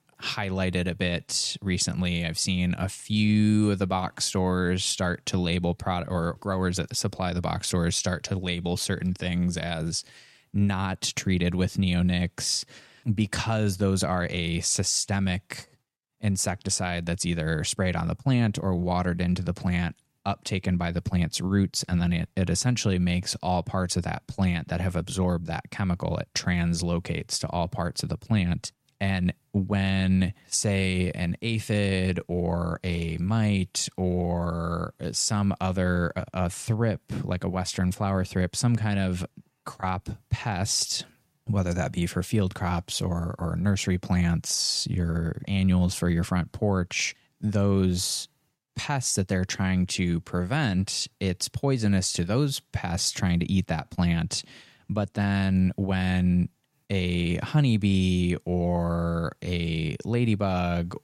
highlighted a bit recently. I've seen a few of the box stores start to label product, or growers that supply the box stores start to label certain things as not treated with neonics because those are a systemic insecticide that's either sprayed on the plant or watered into the plant, uptaken by the plant's roots, and then it, it essentially makes all parts of that plant that have absorbed that chemical, it translocates to all parts of the plant. And when, say, an aphid or a mite or some other a, a thrip, like a western flower thrip, some kind of Crop pest, whether that be for field crops or or nursery plants, your annuals for your front porch, those pests that they're trying to prevent, it's poisonous to those pests trying to eat that plant. But then, when a honeybee or a ladybug